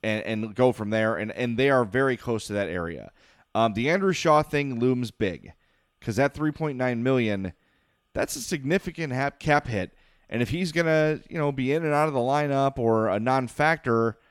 and, and go from there and, and they are very close to that area um, the andrew shaw thing looms big because that 3.9 million that's a significant ha- cap hit and if he's gonna you know be in and out of the lineup or a non-factor